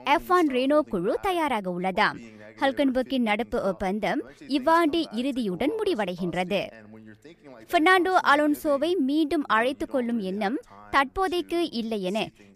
on Reno குழு தயாராக உள்ளதாம் ஹல்கன்பர்க்கின் நடப்பு ஒப்பந்தம் இவ்வாண்டு இறுதியுடன் முடிவடைகின்றது பெர்னாண்டோ அலோன்சோவை மீண்டும் அழைத்துக் கொள்ளும் எண்ணம் தற்போதைக்கு இல்லை